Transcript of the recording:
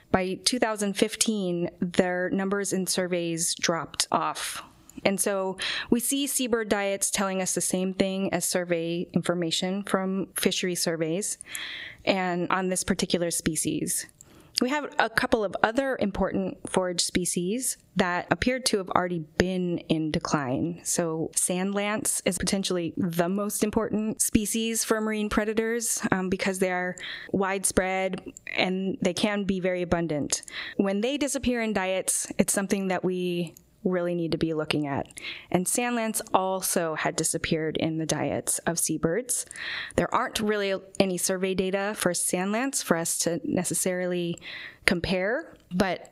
By 2015, their numbers in surveys dropped off. And so we see seabird diets telling us the same thing as survey information from fishery surveys and on this particular species. We have a couple of other important forage species that appear to have already been in decline. So, sand lance is potentially the most important species for marine predators um, because they are widespread. And they can be very abundant. When they disappear in diets, it's something that we really need to be looking at. And sand also had disappeared in the diets of seabirds. There aren't really any survey data for sand lance for us to necessarily compare, but